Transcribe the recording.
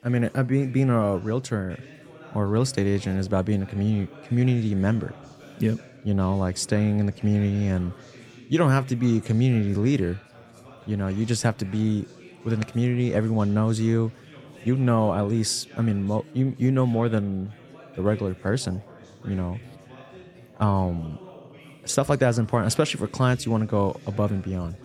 i mean being a realtor or a real estate agent is about being a community community member yep you know like staying in the community and you don't have to be a community leader you know you just have to be within the community everyone knows you you know at least i mean mo- you, you know more than the regular person, you know, Um stuff like that is important, especially for clients. You want to go above and beyond.